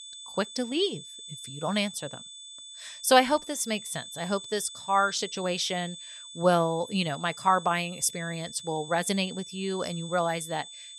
quick to leave if you don't answer them. So I hope this makes sense. I hope this car situation will, you know, my car buying experience will resonate with you and you realize that